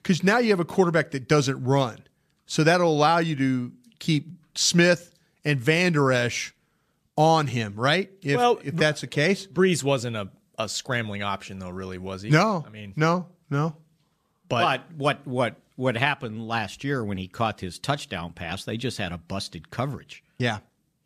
now you have a quarterback that doesn't run, so that'll allow you to keep Smith and Van Der Esch on him, right? if, well, if that's the case, Breeze wasn't a, a scrambling option though, really was he? No, I mean no, no. But, but what what what happened last year when he caught his touchdown pass? They just had a busted coverage. Yeah,